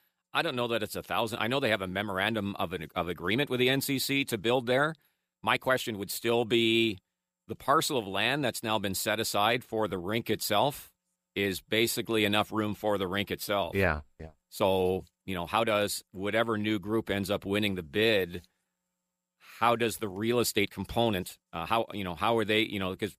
I don't know that it's a thousand. I know they have a memorandum of an, of agreement with the NCC to build there. My question would still be: the parcel of land that's now been set aside for the rink itself is basically enough room for the rink itself. Yeah. Yeah. So you know, how does whatever new group ends up winning the bid? How does the real estate component? Uh, how you know? How are they? You know, because